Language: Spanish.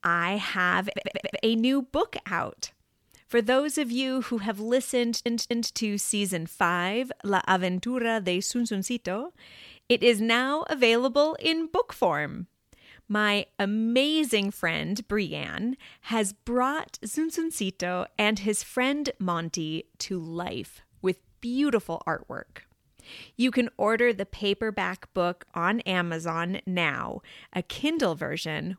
I have a new book out. For those of you who have listened to season 5, La Aventura de Sunsuncito," it is now available in book form. My amazing friend, Brianne, has brought Sunsuncito and his friend Monty to life with beautiful artwork. You can order the paperback book on Amazon now. A Kindle version